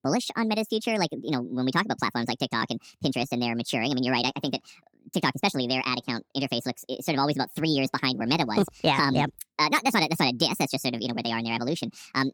bullish on Meta's future? Like, you know, when we talk about platforms like TikTok and Pinterest and they're maturing, I mean, you're right. I, I think that TikTok, especially their ad account interface, looks sort of always about three years behind where Meta was. yeah. Um, yeah. Uh, not that's not a that's not a diss that's just sort of you know where they are in their evolution um